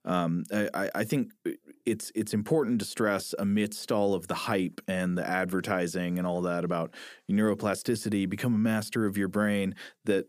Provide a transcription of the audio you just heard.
I, I think. It's it's important to stress amidst all of the hype and the advertising and all that about neuroplasticity, become a master of your brain. That,